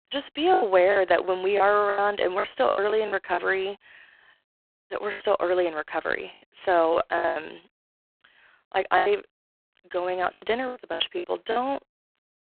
just be aware that when we are around and we're still early in recovery, that we're still early in recovery, so um like I going out to dinner with a bunch of people don't